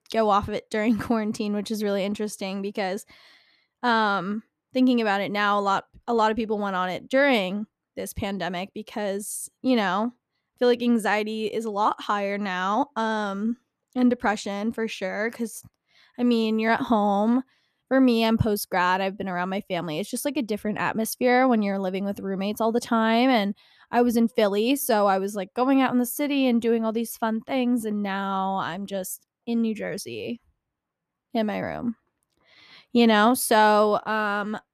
go off of it during quarantine, which is really interesting because um, thinking about it now, a lot a lot of people went on it during this pandemic because, you know, I feel like anxiety is a lot higher now. Um, and depression for sure. Cause I mean, you're at home. For me, I'm post grad. I've been around my family. It's just like a different atmosphere when you're living with roommates all the time and I was in Philly, so I was like going out in the city and doing all these fun things. And now I'm just in New Jersey in my room, you know? So, um,